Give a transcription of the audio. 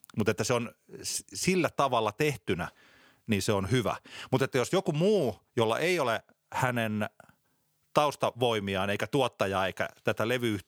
Mutta että se on sillä tavalla tehtynä, niin se on hyvä. Mutta että jos joku muu, jolla ei ole hänen taustavoimiaan, eikä tuottajaa, eikä tätä